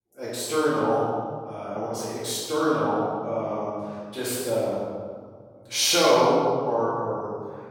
external. Uh, I want to say external. Um, just uh, show or, or,